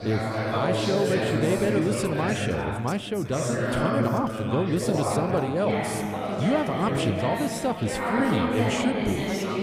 if my show makes your day better, listen to my show. If my show doesn't, turn it off and go listen to somebody else. You have options. All this stuff is free and should be.